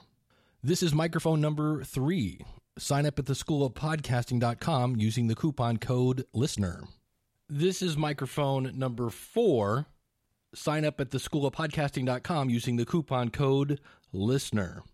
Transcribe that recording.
This is microphone number three. Sign up at the theschoolofpodcasting.com using the coupon code LISTENER. This is microphone number four. Sign up at the theschoolofpodcasting.com using the coupon code LISTENER.